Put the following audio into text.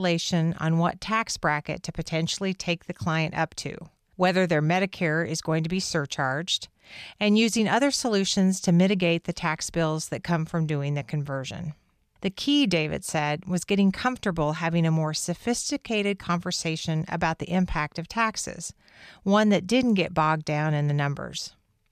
on what tax bracket to potentially take the client up to. Whether their Medicare is going to be surcharged, and using other solutions to mitigate the tax bills that come from doing the conversion. The key, David said, was getting comfortable having a more sophisticated conversation about the impact of taxes, one that didn't get bogged down in the numbers.